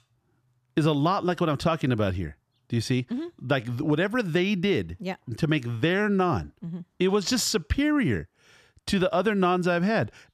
is a lot like what I'm talking about here. Do you see? Mm-hmm. Like whatever they did yeah. to make their non, mm-hmm. it was just superior to the other nuns I've had.